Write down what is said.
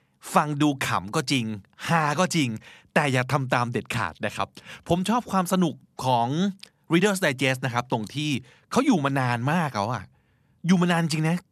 ้ฟังดูขำก็จริงฮาก็จริงแต่อย่าทำตามเด็ดขาดนะครับผมชอบความสนุกของ Reader's Digest นะครับตรงที่เขาอยู่มานานมากอ,าอะอยู่มานานจริงนะเ